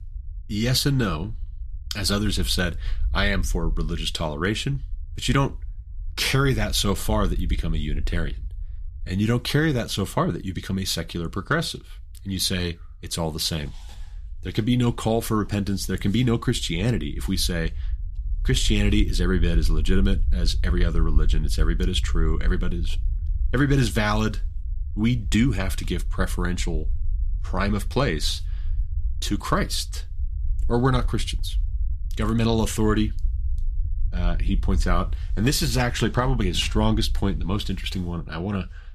Yes and no. As others have said, I am for religious toleration, but you don't. Carry that so far that you become a Unitarian. And you don't carry that so far that you become a secular progressive. And you say, it's all the same. There can be no call for repentance. There can be no Christianity if we say, Christianity is every bit as legitimate as every other religion. It's every bit as true. Every bit is valid. We do have to give preferential prime of place to Christ, or we're not Christians. Governmental authority. Uh, he points out, and this is actually probably his strongest point, and the most interesting one. And I want to